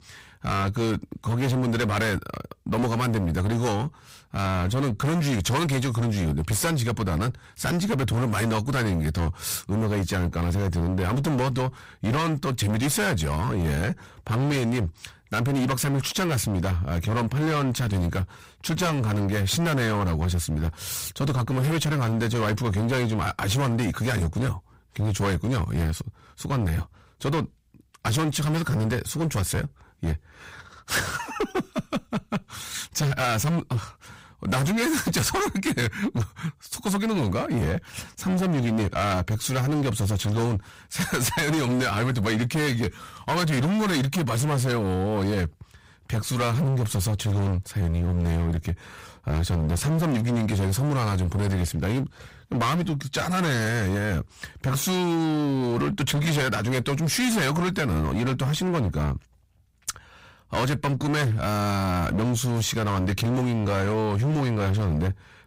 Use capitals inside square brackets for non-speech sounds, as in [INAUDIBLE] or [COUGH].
아, 그, 거기 계신 분들의 말에 넘어가면 안 됩니다. 그리고, 아, 저는 그런 주의, 저는 개인적으로 그런 주의거든요. 비싼 지갑보다는 싼 지갑에 돈을 많이 넣고 다니는 게더 의미가 있지 않을까라는 생각이 드는데. 아무튼 뭐또 이런 또 재미도 있어야죠. 예. 박미애님, 남편이 2박 3일 출장 갔습니다. 아, 결혼 8년 차 되니까 출장 가는 게 신나네요. 라고 하셨습니다. 저도 가끔 해외 촬영 가는데제 와이프가 굉장히 좀 아, 아쉬웠는데 그게 아니었군요. 굉장히 좋아했군요. 예, 고했네요 저도 아쉬운 척 하면서 갔는데 속은 좋았어요. 예. [LAUGHS] 자, 아, 삼, 어. 나중에는 진짜 서로 이렇게, 뭐, [LAUGHS] 속고 속이는 건가? 예. 3362님, 아, 백수라 하는 게 없어서 즐거운 사연이 없네요. 아, 왜또막 이렇게, 이게, 아, 왜또 이런 거를 이렇게 말씀하세요. 예. 백수라 하는 게 없어서 즐거운 사연이 없네요. 이렇게 아, 하셨는데, 3362님께 저희 선물 하나 좀 보내드리겠습니다. 이게, 마음이 또 짠하네. 예. 백수를 또 즐기셔야 나중에 또좀 쉬세요. 그럴 때는. 어, 일을 또 하신 거니까. 어젯밤 꿈에 아, 명수 씨가 나왔는데 길몽인가요, 흉몽인가요 하셨는데